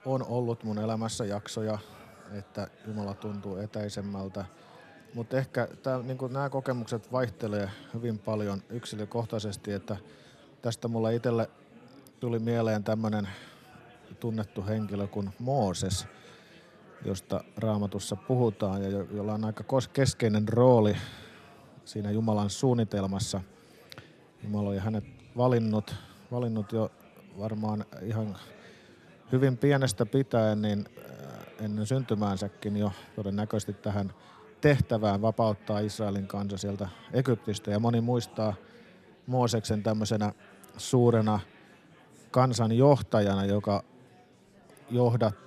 on ollut mun elämässä jaksoja, että Jumala tuntuu etäisemmältä. Mutta ehkä niin nämä kokemukset vaihtelevat hyvin paljon yksilökohtaisesti, että tästä mulle itselle tuli mieleen tämmöinen tunnettu henkilö kuin Mooses, josta raamatussa puhutaan, ja jo, jolla on aika keskeinen rooli siinä Jumalan suunnitelmassa. Jumala ja hänet valinnut, valinnut jo varmaan ihan hyvin pienestä pitäen, niin ennen syntymäänsäkin jo todennäköisesti tähän tehtävään vapauttaa Israelin kansa sieltä Egyptistä. Ja moni muistaa Mooseksen tämmöisenä suurena kansanjohtajana, joka